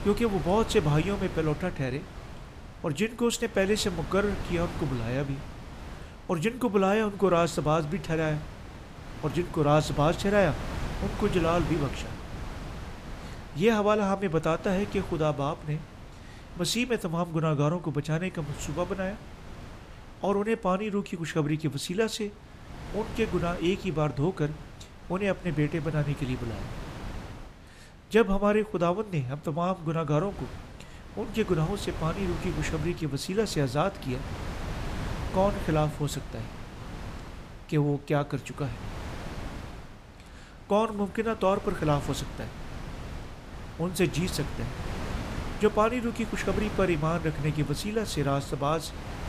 کیونکہ وہ بہت سے بھائیوں میں پلوٹا ٹھہرے اور جن کو اس نے پہلے سے مقرر کیا ان کو بلایا بھی اور جن کو بلایا ان کو راج سباز بھی ٹھہرایا اور جن کو راج سباز ٹھہرایا ان کو جلال بھی بخشا یہ حوالہ ہمیں ہاں بتاتا ہے کہ خدا باپ نے مسیح میں تمام گناہ گاروں کو بچانے کا منصوبہ بنایا اور انہیں پانی روکی خوشخبری کے کی وسیلہ سے ان کے گناہ ایک ہی بار دھو کر انہیں اپنے بیٹے بنانے کے لیے بلایا جب ہمارے خداون نے ہم تمام گنا گاروں کو ان کے گناہوں سے پانی روکی خوشخبری کے وسیلہ سے آزاد کیا کون خلاف ہو سکتا ہے کہ وہ کیا کر چکا ہے کون ممکنہ طور پر خلاف ہو سکتا ہے ان سے جیت سکتا ہے جو پانی روکی خوشخبری پر ایمان رکھنے کے وسیلہ سے راست باز